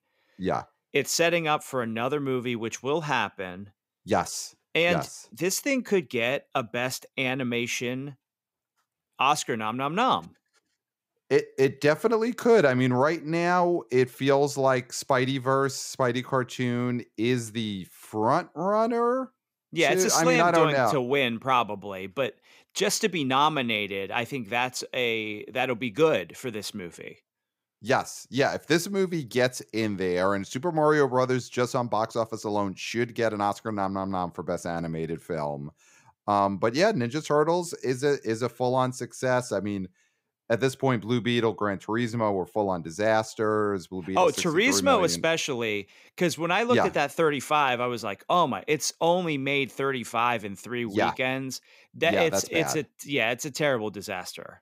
Yeah. It's setting up for another movie which will happen. Yes. And yes. this thing could get a best animation Oscar nom nom nom. It it definitely could. I mean, right now it feels like Spideyverse, Spidey Cartoon is the front runner. Yeah, to, it's a slam I mean, dunk to win probably, but just to be nominated, I think that's a that'll be good for this movie. Yes. Yeah, if this movie gets in there and Super Mario Brothers just on box office alone should get an Oscar nom nom nom for best animated film. Um, but yeah, Ninja Turtles is a is a full on success. I mean, at this point, Blue Beetle, Gran Turismo were full on disasters. Oh, Turismo million. especially, because when I looked yeah. at that 35, I was like, oh my, it's only made 35 in three yeah. weekends. That yeah, it's that's bad. it's a, yeah, it's a terrible disaster.